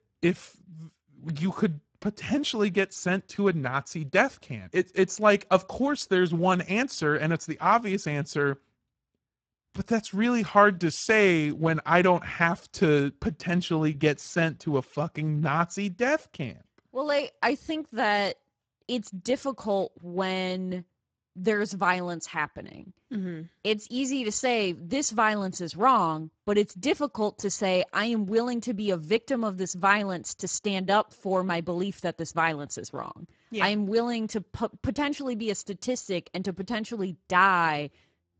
if you could potentially get sent to a Nazi death camp? It, it's like, of course, there's one answer and it's the obvious answer, but that's really hard to say when I don't have to potentially get sent to a fucking Nazi death camp. Well, like, I think that it's difficult when. There's violence happening. Mm-hmm. It's easy to say this violence is wrong, but it's difficult to say I am willing to be a victim of this violence to stand up for my belief that this violence is wrong. Yeah. I am willing to p- potentially be a statistic and to potentially die